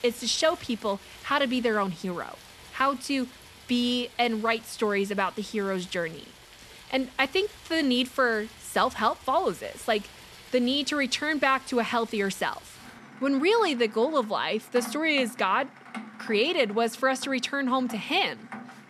it's to show people how to be their own hero, how to be and write stories about the hero's journey. And I think the need for self help follows this, like the need to return back to a healthier self. When really the goal of life, the story is God created, was for us to return home to Him.